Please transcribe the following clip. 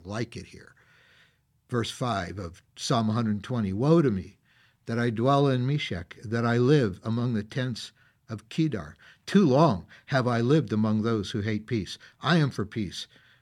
like it here. Verse five of Psalm 120, woe to me. That I dwell in Meshech, that I live among the tents of Kedar. Too long have I lived among those who hate peace. I am for peace,